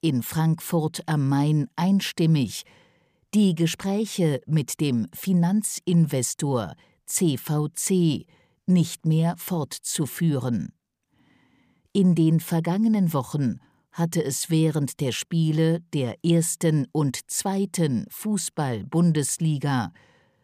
in Frankfurt am Main einstimmig die Gespräche mit dem Finanzinvestor CVC nicht mehr fortzuführen. In den vergangenen Wochen hatte es während der Spiele der ersten und zweiten Fußball-Bundesliga